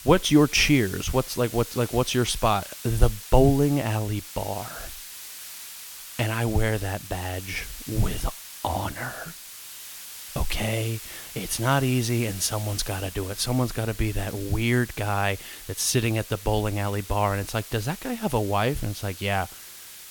what's your cheers? What's like what's like what's your spot? The bowling alley bar. And I wear that badge with honor. Okay? It's not easy and someone's got to do it. Someone's got to be that weird guy that's sitting at the bowling alley bar and it's like does that guy have a wife? And it's like, yeah.